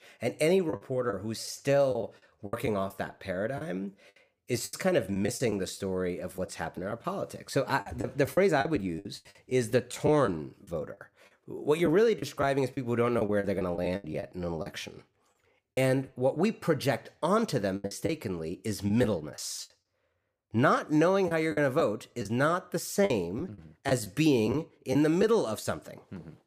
and any reporter who's still working off that paradigm is just kind of missing the story of what's happened in our politics. So I, the, the phrase I would use is the torn voter. What you're really describing is people who don't know where they're gonna land yet in an election. And what we project onto them mistakenly is middleness. Not knowing how you're gonna vote is not the same mm-hmm. as being in the middle of something,